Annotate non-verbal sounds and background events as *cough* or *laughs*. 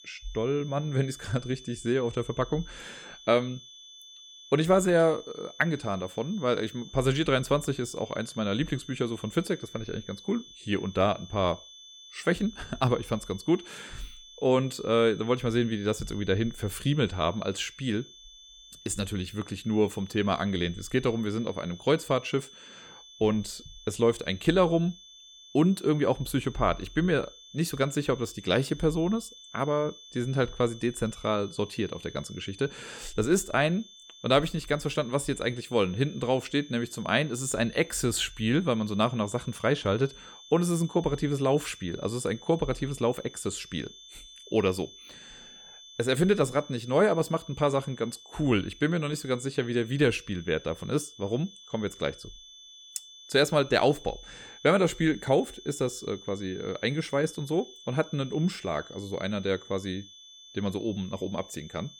Stollmann, wenn ich es gerade richtig sehe, auf der Verpackung. Ähm, und ich war sehr äh, angetan davon, weil ich, Passagier 23 ist auch eins meiner Lieblingsbücher so von Fitzek. Das fand ich eigentlich ganz cool. Hier und da ein paar Schwächen, *laughs* aber ich fand es ganz gut. Und äh, da wollte ich mal sehen, wie die das jetzt irgendwie dahin verfriemelt haben als Spiel. Ist natürlich wirklich nur vom Thema angelehnt. Es geht darum, wir sind auf einem Kreuzfahrtschiff und es läuft ein Killer rum und irgendwie auch ein Psychopath. Ich bin mir nicht so ganz sicher, ob das die gleiche Person ist, aber die sind halt quasi dezentral sortiert auf der ganzen Geschichte. Das ist ein, und da habe ich nicht ganz verstanden, was sie jetzt eigentlich wollen. Hinten drauf steht nämlich zum einen, es ist ein Exis-Spiel, weil man so nach und nach Sachen freischaltet, und es ist ein kooperatives Laufspiel. Also es ist ein kooperatives Lauf-Exis-Spiel. Oder so. Es erfindet das Rad nicht neu, aber es macht ein paar Sachen ganz cool. Ich bin mir noch nicht so ganz sicher, wie der Wiederspielwert davon ist. Warum? Kommen wir jetzt gleich zu. Zuerst mal der Aufbau. Wenn man das Spiel kauft, ist das quasi eingeschweißt und so und hat einen Umschlag. Also so einer, der quasi, den man so oben nach oben abziehen kann.